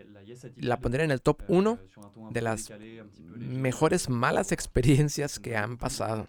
la pondría en el top 1 de las mejores malas experiencias que han pasado.